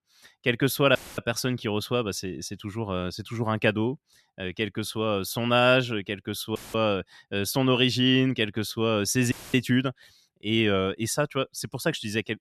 quelle que soit la personne qui reçoit, bah, c'est, c'est toujours, c'est toujours un cadeau, quel que soit son âge, quelle que soit son origine, quelle que soit ses études. Et, et ça, tu vois, c'est pour ça que je disais que